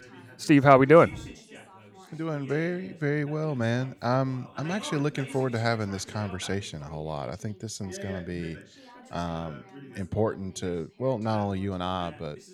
steve how we doing doing very very well man um, I'm actually looking forward to having this conversation a whole lot I think this one's gonna be um, important to well not only you and I but